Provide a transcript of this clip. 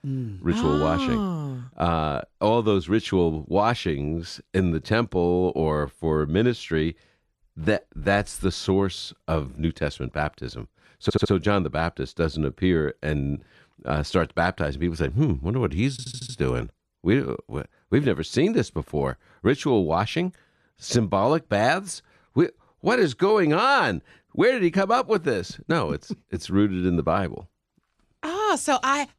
Mm. Ritual oh. washing, uh, all those ritual washings in the temple or for ministry—that that's the source of New Testament baptism. So John the Baptist doesn't appear and uh, starts baptizing people. Say, "Hmm, wonder what he's doing. We, we we've never seen this before. Ritual washing, symbolic baths. We, what is going on? Where did he come up with this? No, it's it's rooted in the Bible." Oh, so i